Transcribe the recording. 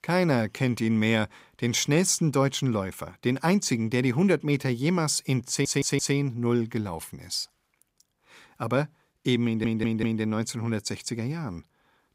Keiner kennt ihn mehr, den schnellsten deutschen Läufer, den einzigen, der die 100 Meter jemals in 10 gelaufen ist. Aber eben in den 1960er Jahren,